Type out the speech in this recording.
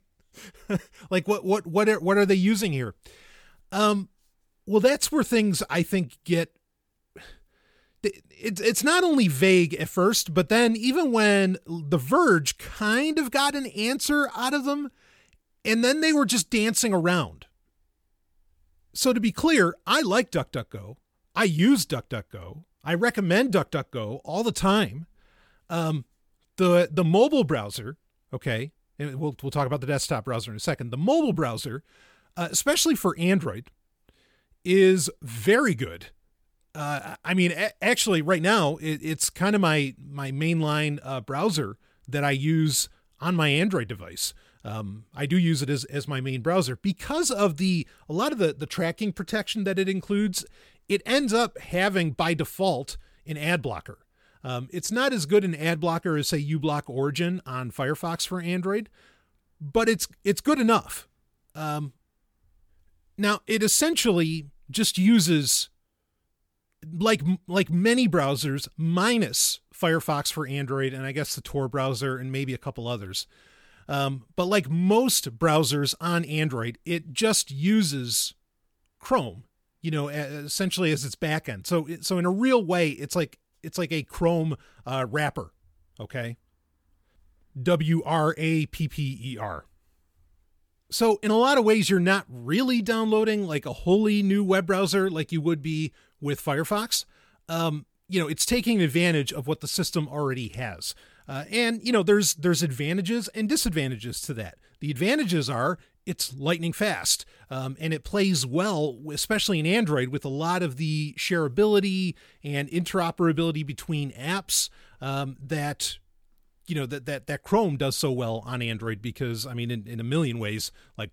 like, what what what are, what are they using here? Um, well, that's where things I think get. It's not only vague at first, but then even when The Verge kind of got an answer out of them, and then they were just dancing around. So to be clear, I like DuckDuckGo. I use DuckDuckGo. I recommend DuckDuckGo all the time. Um, the the mobile browser, okay, and we'll we'll talk about the desktop browser in a second. The mobile browser, uh, especially for Android, is very good. Uh, I mean, a- actually, right now it, it's kind of my my mainline uh, browser that I use on my Android device. Um, I do use it as as my main browser because of the a lot of the the tracking protection that it includes. It ends up having by default an ad blocker. Um, it's not as good an ad blocker as say uBlock Origin on Firefox for Android, but it's it's good enough. Um, now it essentially just uses. Like like many browsers, minus Firefox for Android, and I guess the Tor browser, and maybe a couple others, um, but like most browsers on Android, it just uses Chrome, you know, essentially as its backend. So it, so in a real way, it's like it's like a Chrome uh, wrapper, okay? Wrapper. So in a lot of ways, you're not really downloading like a wholly new web browser, like you would be. With Firefox, um, you know, it's taking advantage of what the system already has. Uh, and you know, there's there's advantages and disadvantages to that. The advantages are it's lightning fast, um, and it plays well especially in Android with a lot of the shareability and interoperability between apps um, that you know that, that that Chrome does so well on Android because I mean in, in a million ways,